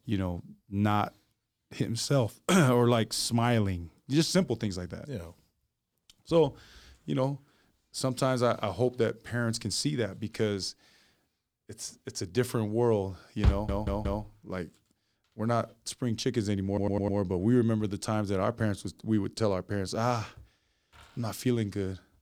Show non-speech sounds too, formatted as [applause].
you know, not himself, [clears throat] or like smiling. Just simple things like that." Yeah. So, you know, sometimes I, I hope that parents can see that because it's it's a different world. You know, like we're not spring chickens anymore, but we remember the times that our parents was. We would tell our parents, ah. Not feeling